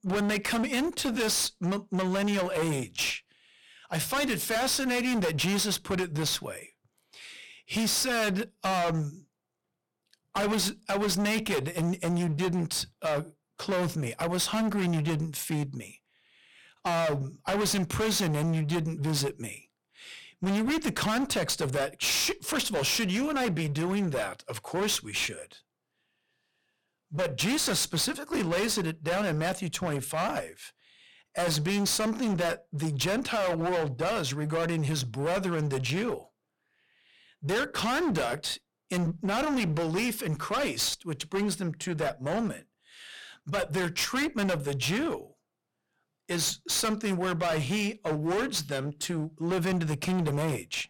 when they come into this m- millennial age, I find it fascinating that Jesus put it this way He said, um, I, was, I was naked and, and you didn't uh, clothe me, I was hungry and you didn't feed me, um, I was in prison and you didn't visit me. When you read the context of that, sh- first of all, should you and I be doing that? Of course we should. But Jesus specifically lays it down in Matthew 25 as being something that the Gentile world does regarding his brethren, the Jew. Their conduct in not only belief in Christ, which brings them to that moment, but their treatment of the Jew is something whereby he awards them to live into the kingdom age